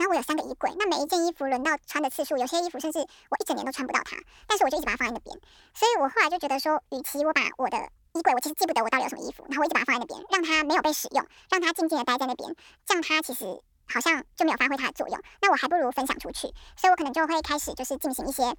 后我有三个衣柜，那每一件衣服轮到穿的次数，有些衣服甚至我一整年都穿不到它，但是我就一直把它放在那边，所以我后来就觉得说，与其我把我的衣柜，我其实记不得我到底有什么衣服，然后我一直把它放在那边，让它没有被使用，让它静静的待在那边，这样它其实。好像就没有发挥它的作用，那我还不如分享出去，所以我可能就会开始就是进行一些